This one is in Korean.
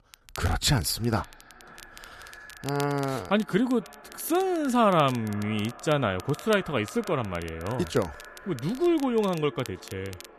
그렇지 않습니다. 아. 니 그리고, 쓴 사람이 있잖아요. 고스트라이터가 있을 거란 말이에요. 있죠. 뭐 누굴 고용한 걸까, 대체.